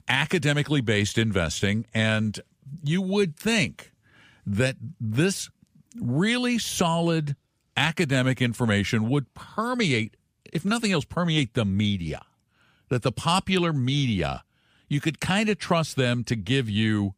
academically based investing. And you would think that this really solid academic information would permeate, if nothing else, permeate the media. That the popular media, you could kind of trust them to give you